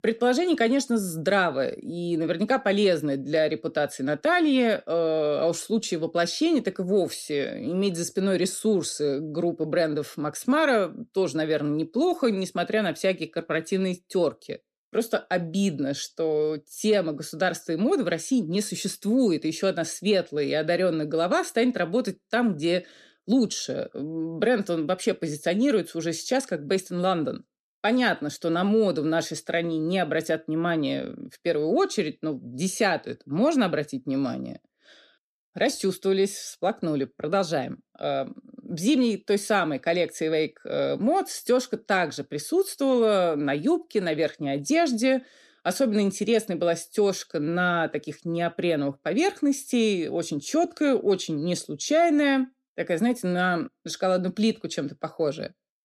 Предположение, конечно, здравое и наверняка полезное для репутации Натальи, а уж в случае воплощения так и вовсе иметь за спиной ресурсы группы брендов Максмара тоже, наверное, неплохо, несмотря на всякие корпоративные терки. Просто обидно, что тема государства и моды в России не существует, и еще одна светлая и одаренная голова станет работать там, где лучше. Бренд, он вообще позиционируется уже сейчас как «Based in London». Понятно, что на моду в нашей стране не обратят внимание в первую очередь, но в десятую можно обратить внимание. Расчувствовались, всплакнули. Продолжаем. В зимней той самой коллекции Wake Мод стежка также присутствовала на юбке, на верхней одежде. Особенно интересной была стежка на таких неопреновых поверхностей, очень четкая, очень не случайная. Такая, знаете, на шоколадную плитку чем-то похожая.